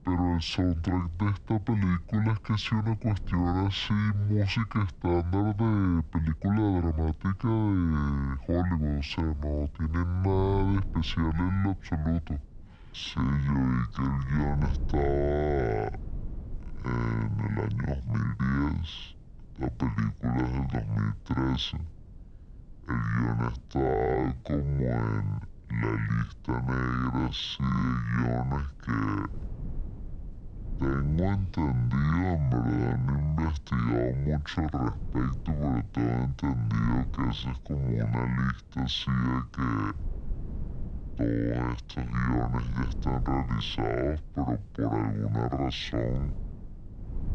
Pero el soundtrack de esta película es que sí, una cuestión así, música estándar de película dramática de Hollywood. O sea, no tiene nada de especial en lo absoluto. Sí, yo vi que el guion estaba en el año 2010. Esta película es del 2013. El guion estaba como en la lista negra así de guiones que. Tengo entendido, en verdad no he investigado mucho al respecto, pero tengo entendido que esa es como una lista así de que todos estos guiones ya están realizados, pero por alguna razón